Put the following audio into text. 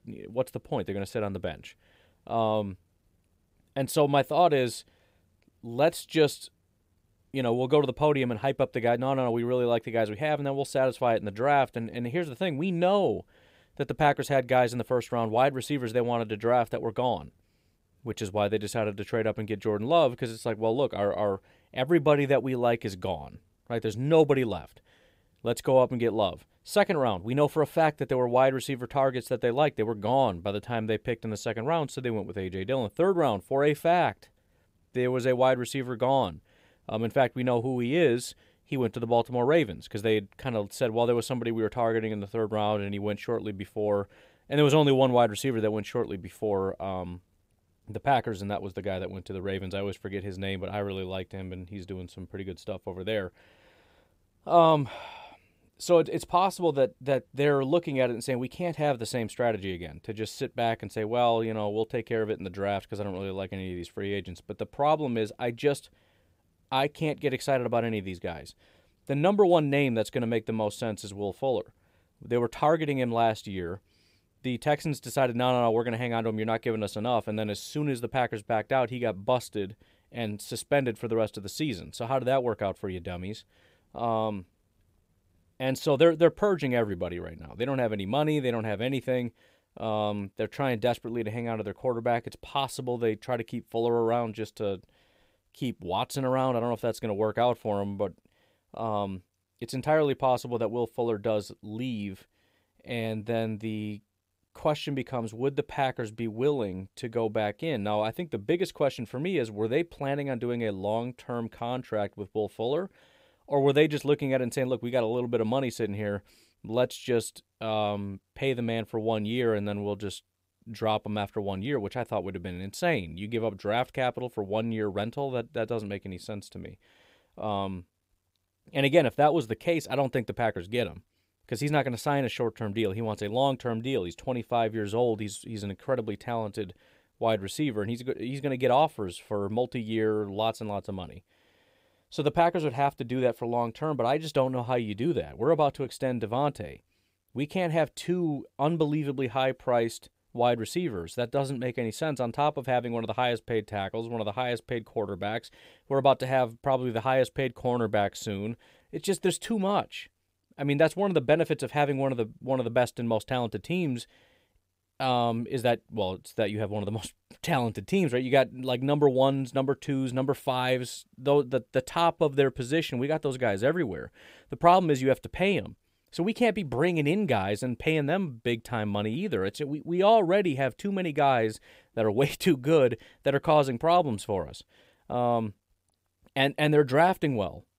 what's the point? They're going to sit on the bench. Um, and so my thought is let's just. You know, we'll go to the podium and hype up the guy. No, no, no, we really like the guys we have, and then we'll satisfy it in the draft. And, and here's the thing we know that the Packers had guys in the first round, wide receivers they wanted to draft that were gone, which is why they decided to trade up and get Jordan Love, because it's like, well, look, our, our everybody that we like is gone, right? There's nobody left. Let's go up and get Love. Second round, we know for a fact that there were wide receiver targets that they liked. They were gone by the time they picked in the second round, so they went with A.J. Dillon. Third round, for a fact, there was a wide receiver gone. Um, in fact, we know who he is. He went to the Baltimore Ravens because they had kind of said, well, there was somebody we were targeting in the third round, and he went shortly before. And there was only one wide receiver that went shortly before um, the Packers, and that was the guy that went to the Ravens. I always forget his name, but I really liked him, and he's doing some pretty good stuff over there. Um, so it, it's possible that, that they're looking at it and saying, we can't have the same strategy again to just sit back and say, well, you know, we'll take care of it in the draft because I don't really like any of these free agents. But the problem is, I just. I can't get excited about any of these guys. The number one name that's going to make the most sense is Will Fuller. They were targeting him last year. The Texans decided, no, no, no, we're going to hang on to him. You're not giving us enough. And then as soon as the Packers backed out, he got busted and suspended for the rest of the season. So how did that work out for you, dummies? Um, and so they're they're purging everybody right now. They don't have any money. They don't have anything. Um, they're trying desperately to hang on to their quarterback. It's possible they try to keep Fuller around just to. Keep Watson around. I don't know if that's going to work out for him, but um, it's entirely possible that Will Fuller does leave. And then the question becomes would the Packers be willing to go back in? Now, I think the biggest question for me is were they planning on doing a long term contract with Will Fuller, or were they just looking at it and saying, look, we got a little bit of money sitting here. Let's just um, pay the man for one year and then we'll just. Drop him after one year, which I thought would have been insane. You give up draft capital for one year rental—that that, that does not make any sense to me. Um, and again, if that was the case, I don't think the Packers get him because he's not going to sign a short-term deal. He wants a long-term deal. He's 25 years old. He's he's an incredibly talented wide receiver, and he's he's going to get offers for multi-year, lots and lots of money. So the Packers would have to do that for long-term, but I just don't know how you do that. We're about to extend Devontae. We can't have two unbelievably high-priced wide receivers that doesn't make any sense on top of having one of the highest paid tackles one of the highest paid quarterbacks we're about to have probably the highest paid cornerback soon it's just there's too much i mean that's one of the benefits of having one of the one of the best and most talented teams um, is that well it's that you have one of the most talented teams right you got like number ones number twos number fives the the, the top of their position we got those guys everywhere the problem is you have to pay them so we can't be bringing in guys and paying them big time money either. It's, we we already have too many guys that are way too good that are causing problems for us, um, and and they're drafting well.